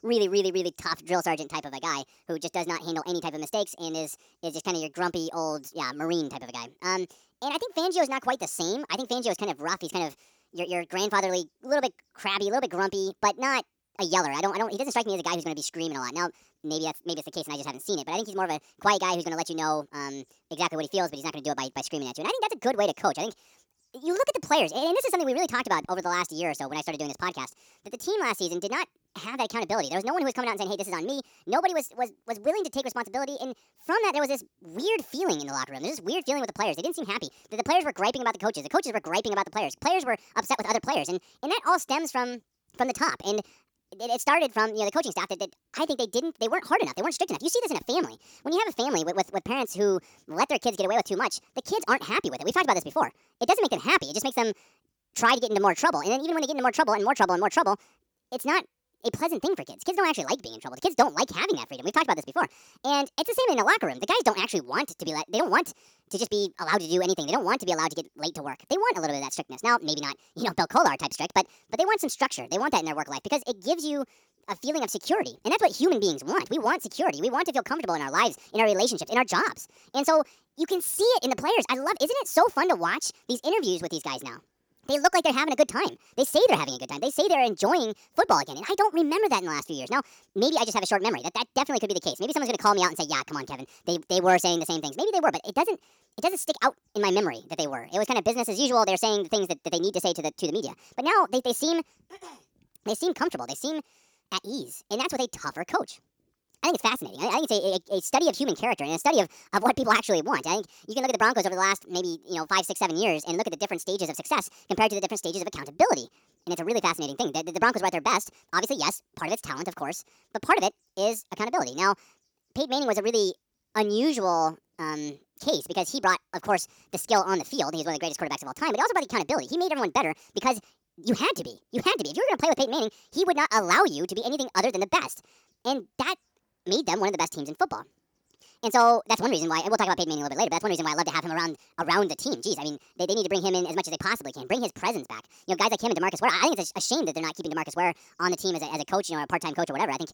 really, really, really tough drill sergeant type of a guy who just does not handle any type of mistakes and is is just kind of your grumpy old, yeah, Marine type of a guy. Um, and I think Fangio is not quite the same. I think Fangio is kind of rough. He's kind of your, your grandfatherly, a little bit crabby, a little bit grumpy, but not a yeller i don't i don't he doesn't strike me as a guy who's going to be screaming a lot now maybe that's maybe it's the case and i just haven't seen it but i think he's more of a quiet guy who's going to let you know um, exactly what he feels but he's not going to do it by by screaming at you and i think that's a good way to coach i think you look at the players and this is something we really talked about over the last year or so when i started doing this podcast that the team last season did not have that accountability there was no one who was coming out and saying hey this is on me nobody was was was willing to take responsibility and from that there was this weird feeling in the locker room there's this weird feeling with the players they didn't seem happy that the players were griping about the coaches the coaches were griping about the players players were upset with other players and and that all stems from from the top and it, it started from you know the coaching staff that that I think they didn't, they weren't hard enough, they weren't strict enough. You see this in a family. When you have a family with, with with parents who let their kids get away with too much, the kids aren't happy with it. We've talked about this before. It doesn't make them happy, it just makes them try to get into more trouble. And then even when they get into more trouble and more trouble and more trouble, it's not a pleasant thing for kids. Kids don't actually like being in trouble. The kids don't like having that freedom. We've talked about this before. And it's the same in a locker room. The guys don't actually want to be let they don't want to just be allowed to do anything. They don't want to be allowed to get late to work. They want a little bit of that strictness. Now, maybe not, you know, Bill Kolar type strict, but but they want some structure. They want that in their work life because it gives you a feeling of security. And that's what human beings want. We want security. We want to feel comfortable in our lives, in our relationships, in our jobs. And so you can see it in the players i love isn't it so fun to watch these interviews with these guys now they look like they're having a good time they say they're having a good time they say they're enjoying football again and i don't remember that in the last few years now maybe i just have a short memory that that definitely could be the case maybe someone's going to call me out and say yeah come on kevin they they were saying the same things maybe they were but it doesn't it doesn't stick out in my memory that they were it was kind of business as usual they're saying the things that that they need to say to the to the media but now they they seem they seem comfortable they seem at ease and that's with a tougher coach i think it's fascinating i think it's a, a a study of human character and a study of, of what people actually want and i think you can look at the broncos over the last maybe you know five six seven years and look at the different stages of success compared to the different stages of accountability and it's a really fascinating thing the, the, the broncos were at their best obviously yes part of its talent of course but part of it is accountability now paid manning was a really unusual um, case because he brought of course the skill on the field he was one of the greatest quarterbacks of all time but he also brought the accountability he made everyone better because you had to be you had to be if you were going to play with Peyton Manning he would not allow you to be anything other than the best and that made them one of the best teams in football and so that's one reason why and we'll talk about Peyton Manning a little bit later but that's one reason why I love to have him around around the team jeez i mean they, they need to bring him in as much as they possibly can bring his presence back you know guys like him and demarcus ware i think it's a shame that they're not keeping demarcus ware on the team as a, as a coach you know or a part-time coach or whatever i think